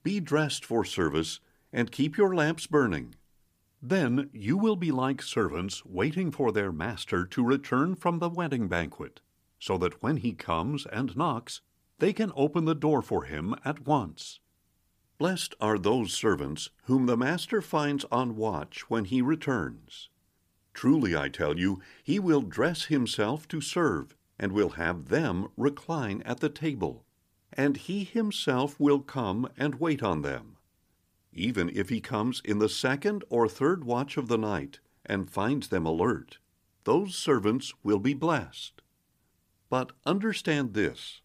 Be dressed for service, and keep your lamps burning. Then you will be like servants waiting for their master to return from the wedding banquet, so that when he comes and knocks, they can open the door for him at once. Blessed are those servants whom the master finds on watch when he returns. Truly, I tell you, he will dress himself to serve, and will have them recline at the table. And he himself will come and wait on them. Even if he comes in the second or third watch of the night and finds them alert, those servants will be blessed. But understand this